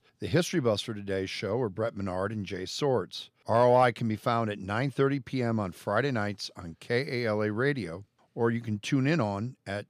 The history bus for today's show are Brett Menard and Jay Swords. ROI can be found at 9.30 p.m. on Friday nights on KALA Radio, or you can tune in on at